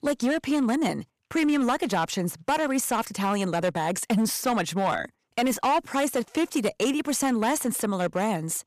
like European linen, premium luggage options, buttery soft Italian leather bags, and so much more. And is all priced at 50 to 80% less than similar brands.